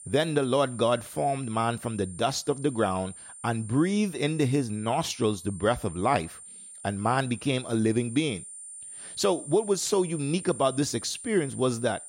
then the Lord God formed man from the dust of the ground and breathed into his nostrils the breath of life and man became a living being. So what was so unique about this experience was that